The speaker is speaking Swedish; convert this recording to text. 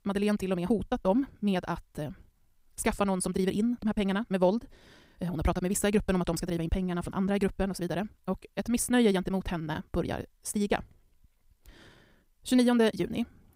Madeleine till och med hotat dem med att skaffa någon som driver in de här pengarna med våld. Hon har pratat med vissa i gruppen om att de ska driva in pengarna från andra i gruppen och så vidare. Och ett missnöje gentemot henne börjar stiga. 29 juni.